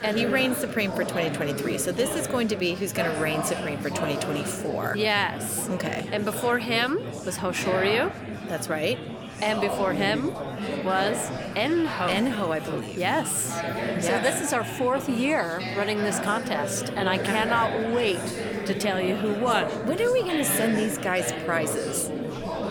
and he, he reigned supreme for 2023 so this is going to be who's going to reign supreme for 2024 yes okay and before him was hoshoryu that's right and before him was Enho. Enho, I believe. Yes. yes. So this is our fourth year running this contest, and I yeah. cannot wait to tell you who won. When are we gonna send these guys prizes?